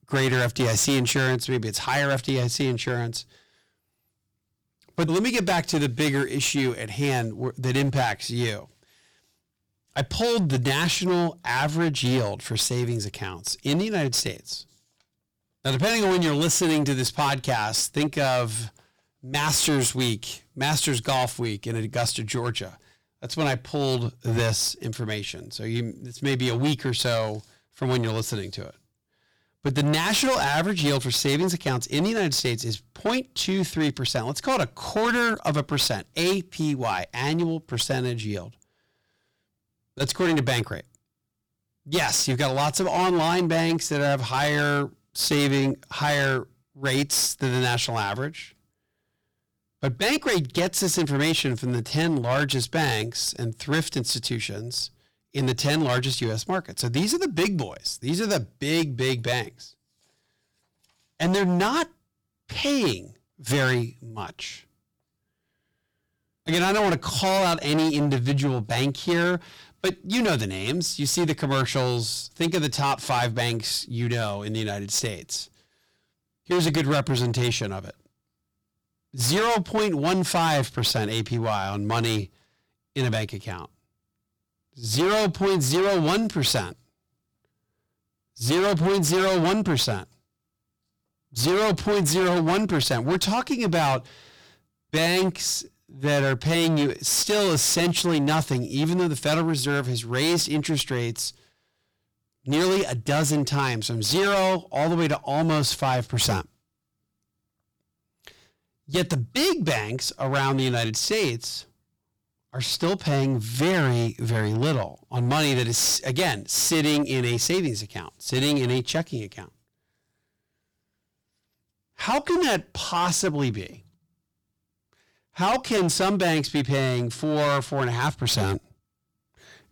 Greater FDIC insurance, maybe it's higher FDIC insurance. But let me get back to the bigger issue at hand that impacts you. I pulled the national average yield for savings accounts in the United States. Now, depending on when you're listening to this podcast, think of Masters Week, Masters Golf Week in Augusta, Georgia. That's when I pulled this information. So you, it's maybe a week or so from when you're listening to it. But the national average yield for savings accounts in the United States is 0.23%. Let's call it a quarter of a percent. APY, annual percentage yield. That's according to Bankrate. Yes, you've got lots of online banks that have higher saving higher rates than the national average. But Bankrate gets this information from the ten largest banks and thrift institutions. In the 10 largest US markets. So these are the big boys. These are the big, big banks. And they're not paying very much. Again, I don't want to call out any individual bank here, but you know the names. You see the commercials. Think of the top five banks you know in the United States. Here's a good representation of it 0.15% APY on money in a bank account. 0.01%. 0.01%. 0.01%. We're talking about banks that are paying you still essentially nothing, even though the Federal Reserve has raised interest rates nearly a dozen times, from zero all the way to almost 5%. Yet the big banks around the United States. Are still paying very, very little on money that is, again, sitting in a savings account, sitting in a checking account. How can that possibly be? How can some banks be paying four, four and a half percent,